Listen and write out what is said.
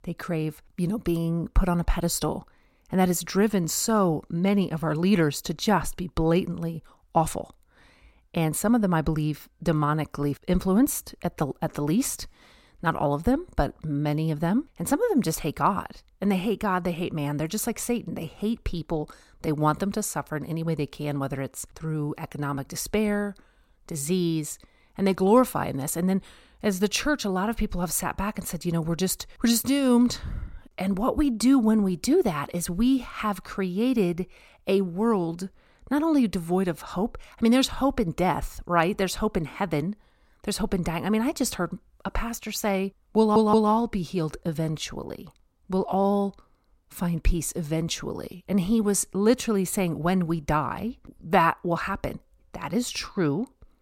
they crave you know being put on a pedestal and that has driven so many of our leaders to just be blatantly awful and some of them i believe demonically influenced at the, at the least not all of them but many of them and some of them just hate god and they hate god they hate man they're just like satan they hate people they want them to suffer in any way they can whether it's through economic despair disease and they glorify in this and then as the church a lot of people have sat back and said you know we're just we're just doomed and what we do when we do that is we have created a world not only devoid of hope. I mean, there's hope in death, right? There's hope in heaven. There's hope in dying. I mean, I just heard a pastor say, We'll all be healed eventually, we'll all find peace eventually. And he was literally saying, When we die, that will happen. That is true.